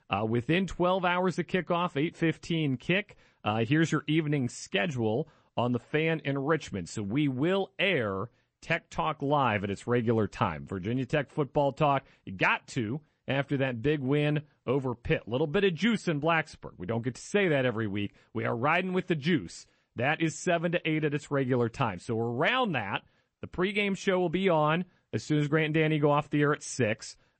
uh, within twelve hours of kickoff. Eight fifteen kick. Uh, here's your evening schedule on the fan enrichment. So we will air Tech Talk Live at its regular time. Virginia Tech football talk. You got to after that big win over Pitt. Little bit of juice in Blacksburg. We don't get to say that every week. We are riding with the juice. That is seven to eight at its regular time. So we're around that. The pregame show will be on as soon as Grant and Danny go off the air at six.